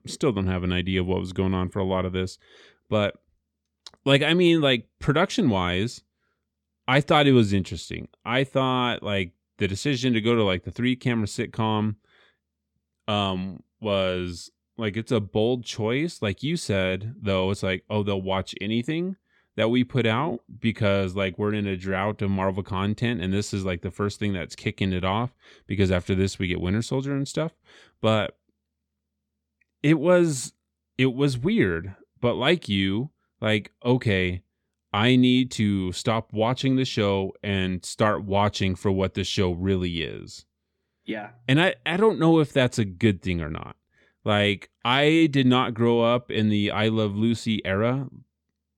Still don't have an idea of what was going on for a lot of this. But like I mean like production wise, I thought it was interesting. I thought like the decision to go to like the three camera sitcom um, was like it's a bold choice. like you said, though it's like, oh they'll watch anything that we put out because like we're in a drought of Marvel content and this is like the first thing that's kicking it off because after this we get Winter Soldier and stuff. but it was it was weird. But like you, like, okay, I need to stop watching the show and start watching for what the show really is. Yeah. And I, I don't know if that's a good thing or not. Like, I did not grow up in the I Love Lucy era.